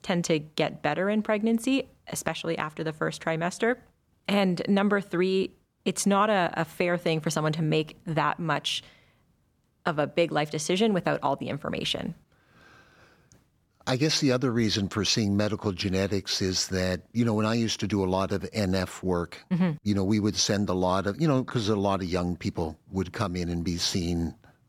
tend to get better in pregnancy, especially after the first trimester. And number three, it's not a, a fair thing for someone to make that much of a big life decision without all the information. I guess the other reason for seeing medical genetics is that, you know, when I used to do a lot of NF work, mm-hmm. you know, we would send a lot of, you know, because a lot of young people would come in and be seen